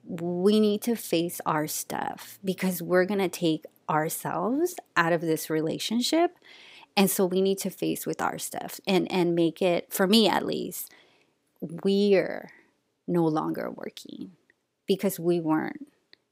we need to face our stuff because we're going to take ourselves out of this relationship and so we need to face with our stuff and and make it for me at least we are no longer working because we weren't